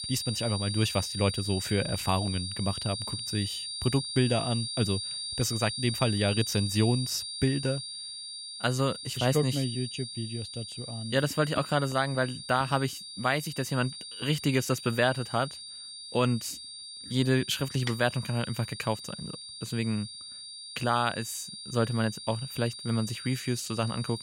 liest man sich einfach mal durch, was die Leute so für Erfahrungen gemacht haben, guckt sich Produktbilder an, also besser gesagt in dem Fall ja Rezensionsbilder. Also ich, ich weiß nicht. Schau mir YouTube-Videos dazu an. Ja, das wollte ich auch gerade sagen, weil da habe ich weiß ich, dass jemand richtiges das bewertet hat und jede schriftliche Bewertung kann halt einfach gekauft sein. Deswegen klar ist, sollte man jetzt auch vielleicht, wenn man sich Reviews zu so Sachen